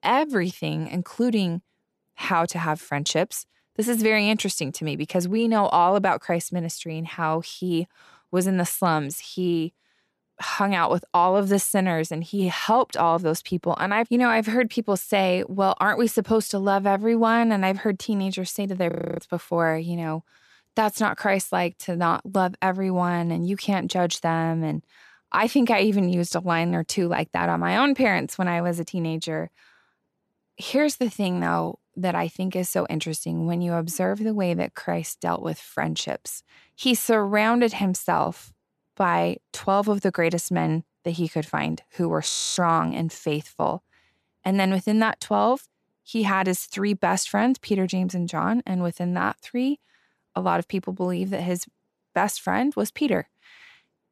everything, including how to have friendships, this is very interesting to me because we know all about Christ's ministry and how he was in the slums. He Hung out with all of the sinners and he helped all of those people. And I've, you know, I've heard people say, well, aren't we supposed to love everyone? And I've heard teenagers say to their parents before, you know, that's not Christ like to not love everyone and you can't judge them. And I think I even used a line or two like that on my own parents when I was a teenager. Here's the thing though that I think is so interesting when you observe the way that Christ dealt with friendships, he surrounded himself by 12 of the greatest men that he could find who were strong and faithful. And then within that 12, he had his three best friends, Peter, James, and John, and within that 3, a lot of people believe that his best friend was Peter.